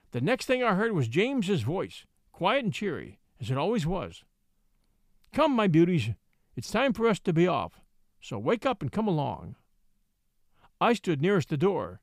The next thing I heard was James's voice, quiet and cheery, as it always was: Come, my beauties, it's time for us to be off, so wake up and come along. I stood nearest the door,